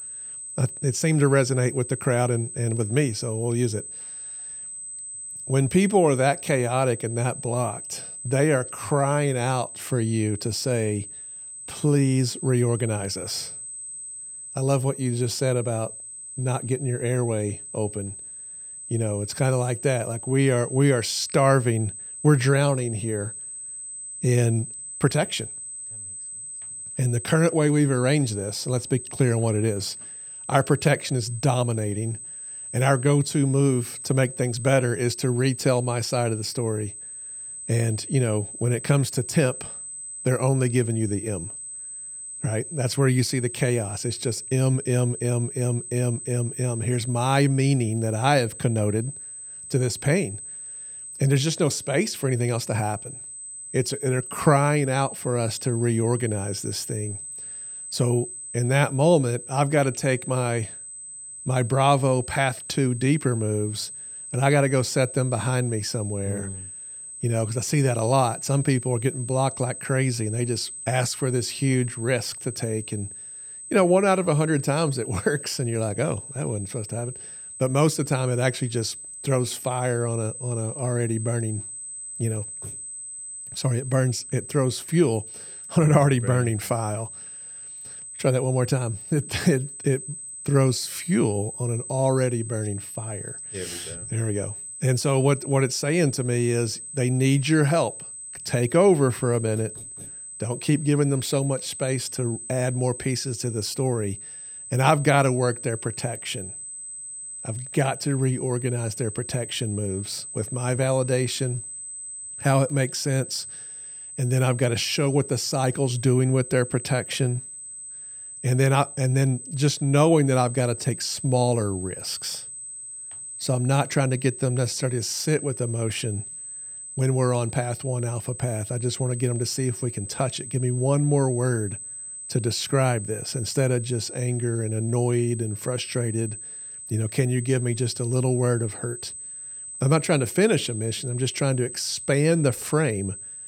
it seemed to resonate with the crowd and, and with me so we'll use it when people are that chaotic and that blocked they are crying out for you to say Please reorganize us. I love what you just said about not getting your airway open. You know, it's kind of like that. Like we are, we are starving, we're drowning here in protection. That makes sense. And the current way we've arranged this, and let's be clear on what it is, our protection is dominating. And our go to move to make things better is to retell my side of the story. And, you know, when it comes to temp, they're only giving you the M. Right. That's where you see the chaos. It's just M M M M M M M. Here's my meaning that I have connoted to this pain. And there's just no space for anything else to happen. It's they're crying out for us to reorganize this thing. So in that moment, I've got to take my my Bravo path two deeper moves and I gotta go set them behind me somewhere. Mm you know because i see that a lot some people are getting blocked like crazy and they just ask for this huge risk to take and you know one out of a hundred times it works and you're like oh that wasn't supposed to happen but most of the time it actually just throws fire on a on a already burning you know sorry it burns it throws fuel on an already burning file. try that one more time it it, it throws fuel on an already burning fire there we go and so what, what it's saying to me is they need your help take over for a minute don't keep giving them so much space to add more pieces to the story and i've got to work their protection i've got to reorganize their protection moves with my validation how it makes sense and then i've got to show what the cycle's doing with their protection and then I, and then just knowing that i've got to take smaller risks so i'm not trying to get them necessarily to sit with emotion when we're on path one alpha path i just want to get them to see if we can touch it give me one more word to describe this instead of just anger and annoyed and frustrated you know can you give me just a little word of hurt i'm not trying to finish a mission i'm just trying to expand the frame